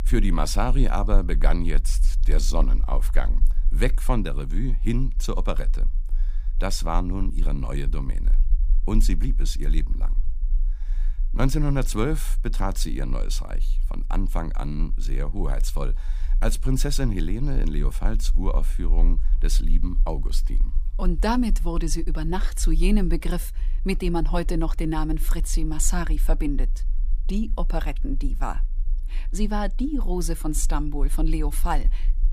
Für die Massari aber begann jetzt der Sonnenaufgang, weg von der Revue hin zur Operette. Das war nun ihre neue Domäne. Und sie blieb es ihr Leben lang. 1912 betrat sie ihr neues Reich, von Anfang an sehr hoheitsvoll, als Prinzessin Helene in Leopolds Uraufführung des lieben Augustin. Und damit wurde sie über Nacht zu jenem Begriff, mit dem man heute noch den Namen Fritzi Massari verbindet. Die Operettendiva. Sie war die Rose von Stambul von Leofal,